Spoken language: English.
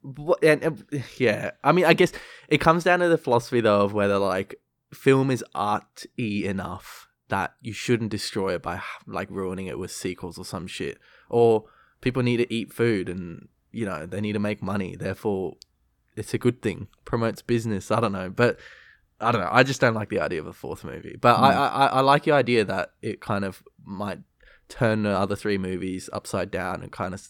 B- and uh, Yeah. I mean, I guess it comes down to the philosophy, though, of whether, like, film is art y enough that you shouldn't destroy it by, like, ruining it with sequels or some shit. Or people need to eat food and, you know, they need to make money. Therefore, it's a good thing. Promotes business. I don't know. But,. I don't know, I just don't like the idea of a fourth movie. But no. I, I I like the idea that it kind of might turn the other three movies upside down and kind of